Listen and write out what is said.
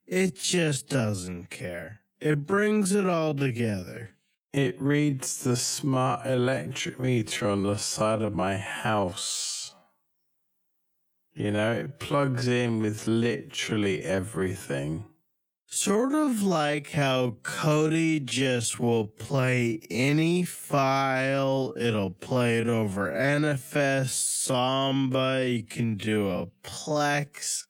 it just doesn't care it brings it all together it reads the smart electric meter on the side of my house you know it plugs in with literally everything sort of like how cody just will play any file it'll play it over nfs samba you can do a plex